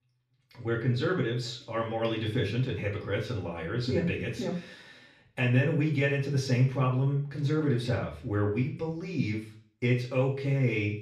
where conservatives are morally deficient and hypocrites and liars yeah. and bigots. Yep. And then we get into the same problem conservatives have where we believe it's okay